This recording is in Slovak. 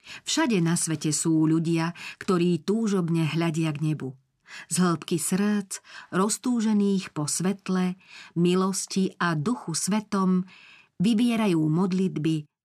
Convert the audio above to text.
Všade na svete sú ľudia, ktorí túžobne hľadia k nebu z hĺbky srdc, roztúžených po svetle, milosti a duchu svetom, vybierajú modlitby,